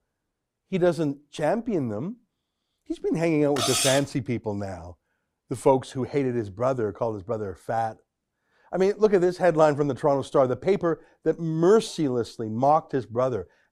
He doesn't champion them, he's been hanging out with the fancy people now. The folks who hated his brother called his brother fat. I mean, look at this headline from the Toronto Star, the paper that mercilessly mocked his brother,